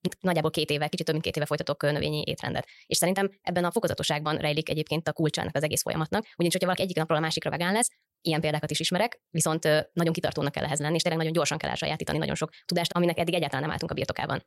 nagyjából két éve, kicsit több mint két éve folytatok növényi étrendet. És szerintem ebben a fokozatosságban rejlik egyébként a kulcsa ennek az egész folyamatnak, ugyanis hogyha valaki egyik napról a másikra vegán lesz, ilyen példákat is ismerek, viszont nagyon kitartónak kell ehhez lenni, és tényleg nagyon gyorsan kell elsajátítani nagyon sok tudást, aminek eddig egyáltalán nem álltunk a birtokában.